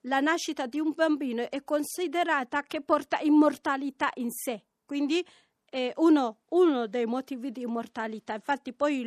la nascita di un bambino è considerata che porta immortalità in sé, quindi, è eh, uno, uno dei motivi di immortalità. Infatti, poi